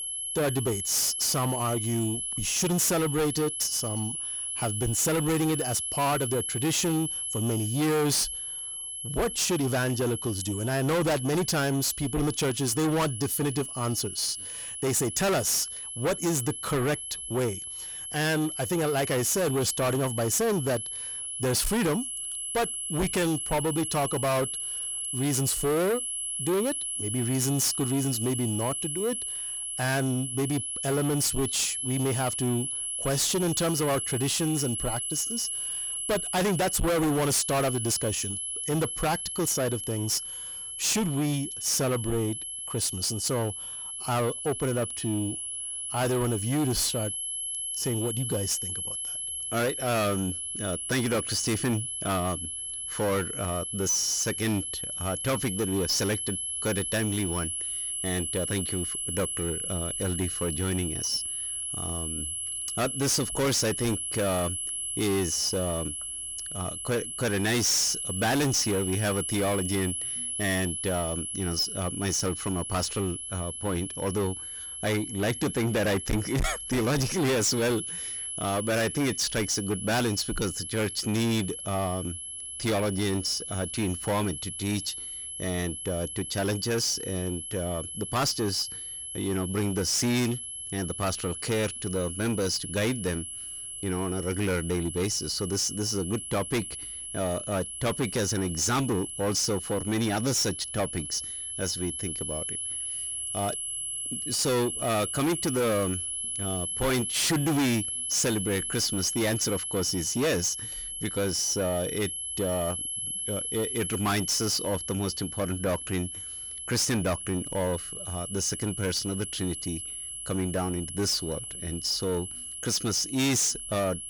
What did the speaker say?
there are debates some argue we shouldn't celebrate it some have been celebrating it as part of their tradition for many years what should evangelicals do and i know that many times people in the churches they want definitive answers they say tell us what is the correct way and i think like i said we're starting off by saying that there's freedom, but we can probably talk about reasons for doing it, maybe reasons, good reasons maybe not to do it, and maybe elements which we may have to question in terms of our traditions and practices. But I think that's where we want to start out the discussion. In the practical side of things, should we celebrate Christmas? And so I'll open it up to either one of you to start saying what you guys think about that. All right. Um, uh, thank you, Dr. Stephen, uh, for uh, this second uh, topic that we have selected—quite a timely one—and uh, thank you, Dr. Uh, LD, for joining us. Um, uh, this, of course, I think, uh, is um, uh, quite quite a nice balance here. We have a theologian, and, and um, you know, uh, myself from a pastoral uh, point. Although I like to think that I think theologically as well. Uh, but I think it strikes a good balance because the church needs um, theologians uh, to inform and to teach, and uh, to challenge us. And uh, the pastors, you know, bring the seal and the pastoral care to the members to guide them, you know, on a regular daily basis. So this this is a good topic. Uh, a topic as an example also for many other such topics as we think about it. Uh, so uh, coming to the uh, point, should we? Celebrate Christmas. The answer, of course, is yes, because uh, it uh, uh, it reminds us of the most important doctrine, Christian doctrine, of uh, the second person of the Trinity coming down into this world. And so, Christmas is a